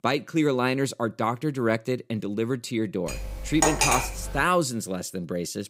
bite clear aligners are doctor directed and delivered to your door treatment costs thousands less than braces